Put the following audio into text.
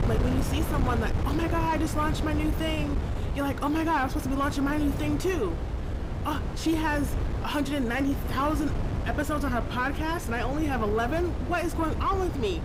like when you see someone that, oh my God, I just launched my new thing, you're like, oh my God, I'm supposed to be launching my new thing too. Oh, she has 190,000 episodes on her podcast and I only have 11. What is going on with me?